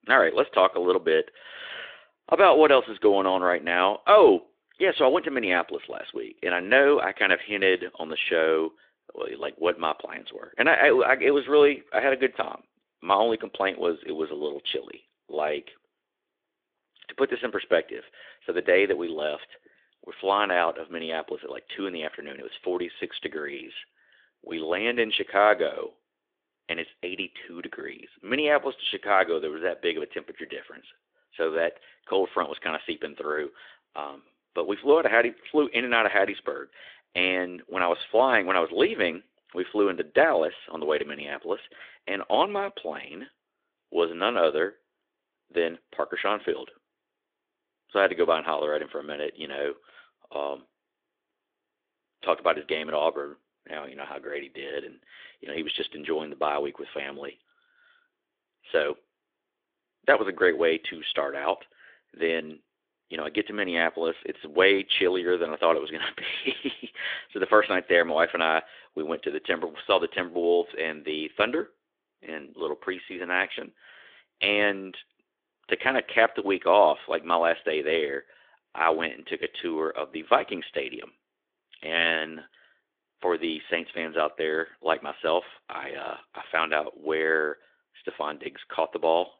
All right, let's talk a little bit about what else is going on right now oh yeah so i went to minneapolis last week and i know i kind of hinted on the show like what my plans were and I, I it was really i had a good time my only complaint was it was a little chilly like to put this in perspective so the day that we left we're flying out of minneapolis at like 2 in the afternoon it was 46 degrees we land in chicago and it's 82 degrees minneapolis to chicago there was that big of a temperature difference so that cold front was kind of seeping through. Um, but we flew out of Hatties- flew in and out of Hattiesburg. And when I was flying, when I was leaving, we flew into Dallas on the way to Minneapolis. And on my plane was none other than Parker Schonfield. So I had to go by and holler at him for a minute, you know. Um, Talked about his game at Auburn. You know, you know how great he did. And, you know, he was just enjoying the bye week with family. So that was a great way to start out then you know i get to minneapolis it's way chillier than i thought it was going to be so the first night there my wife and i we went to the timber saw the timberwolves and the thunder in little preseason action and to kind of cap the week off like my last day there i went and took a tour of the viking stadium and for the saints fans out there like myself i, uh, I found out where Stefan Diggs caught the ball